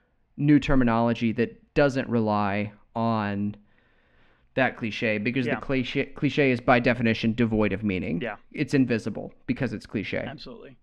new terminology that doesn't rely on that cliche because yeah. the cliche cliche is by definition devoid of meaning yeah. it's invisible because it's cliche absolutely